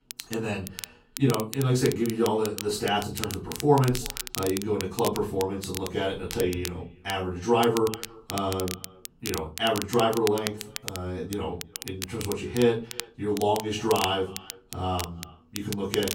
and then you know and like I said give you all the, the stats in terms of performance uh, you can go into club performance and look at it and it'll tell you you know average driver uh, you know average driver length uh you know, in terms of what you hit, your longest drive. Um, you can look